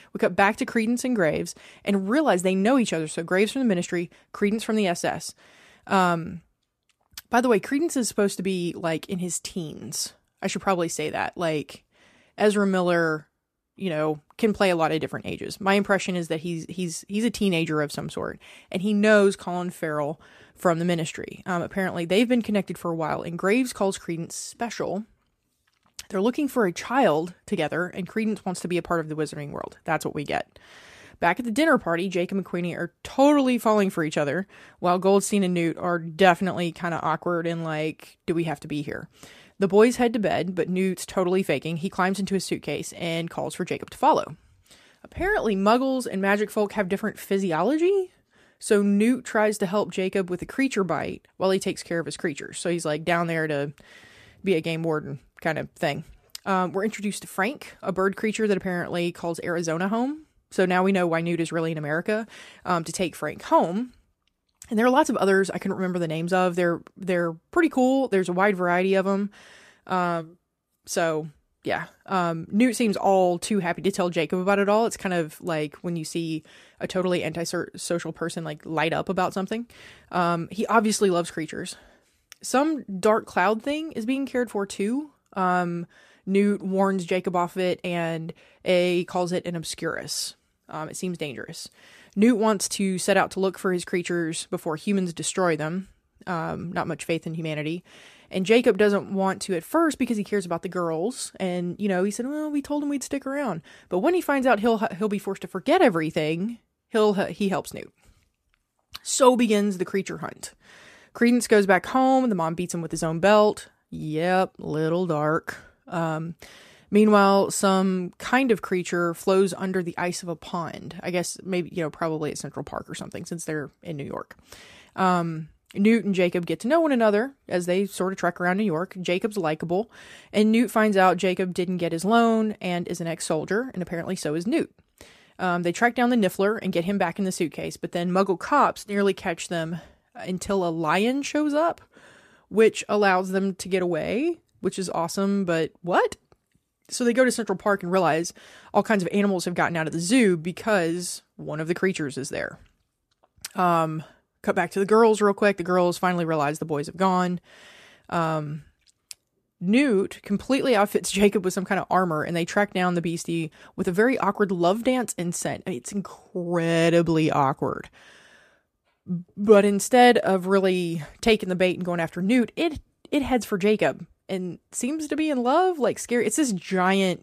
We cut back to Credence and Graves and realize they know each other. So, Graves from the ministry, Credence from the SS. Um, by the way, Credence is supposed to be like in his teens. I should probably say that. Like, Ezra Miller, you know, can play a lot of different ages. My impression is that he's he's he's a teenager of some sort and he knows Colin Farrell from the ministry. Um, apparently, they've been connected for a while, and Graves calls Credence special. They're looking for a child together, and Credence wants to be a part of the Wizarding World. That's what we get. Back at the dinner party, Jacob and Queenie are totally falling for each other, while Goldstein and Newt are definitely kind of awkward and like, do we have to be here? The boys head to bed, but Newt's totally faking. He climbs into his suitcase and calls for Jacob to follow. Apparently, muggles and magic folk have different physiology, so Newt tries to help Jacob with a creature bite while he takes care of his creatures. So he's like down there to be a game warden kind of thing. Um, we're introduced to Frank, a bird creature that apparently calls Arizona home. So now we know why Newt is really in America um, to take Frank home, and there are lots of others I could not remember the names of. They're they're pretty cool. There's a wide variety of them. Um, so yeah, um, Newt seems all too happy to tell Jacob about it all. It's kind of like when you see a totally anti-ser antisocial person like light up about something. Um, he obviously loves creatures. Some dark cloud thing is being cared for too. Um, Newt warns Jacob off of it, and a calls it an obscurus. Um, It seems dangerous. Newt wants to set out to look for his creatures before humans destroy them. Um, not much faith in humanity, and Jacob doesn't want to at first because he cares about the girls. And you know, he said, "Well, we told him we'd stick around." But when he finds out he'll he'll be forced to forget everything, he'll he helps Newt. So begins the creature hunt. Credence goes back home. The mom beats him with his own belt. Yep, little dark. Um, Meanwhile, some kind of creature flows under the ice of a pond. I guess maybe, you know, probably at Central Park or something, since they're in New York. Um, Newt and Jacob get to know one another as they sort of trek around New York. Jacob's likable, and Newt finds out Jacob didn't get his loan and is an ex soldier, and apparently so is Newt. Um, they track down the Niffler and get him back in the suitcase, but then muggle cops nearly catch them until a lion shows up, which allows them to get away, which is awesome, but what? So they go to Central Park and realize all kinds of animals have gotten out of the zoo because one of the creatures is there. Um, cut back to the girls real quick. The girls finally realize the boys have gone. Um, Newt completely outfits Jacob with some kind of armor and they track down the beastie with a very awkward love dance and scent. It's incredibly awkward. But instead of really taking the bait and going after Newt, it, it heads for Jacob. And seems to be in love, like scary. It's this giant